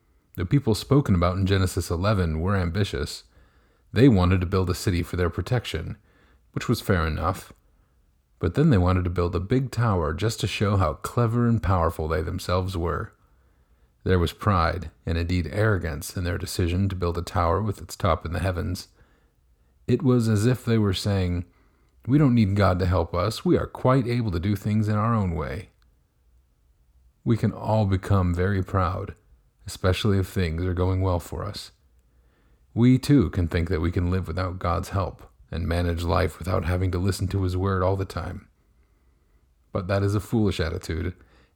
The people spoken about in Genesis 11 were ambitious. They wanted to build a city for their protection, which was fair enough. But then they wanted to build a big tower just to show how clever and powerful they themselves were. There was pride, and indeed arrogance, in their decision to build a tower with its top in the heavens. It was as if they were saying, We don't need God to help us, we are quite able to do things in our own way. We can all become very proud, especially if things are going well for us. We too can think that we can live without God's help and manage life without having to listen to his word all the time but that is a foolish attitude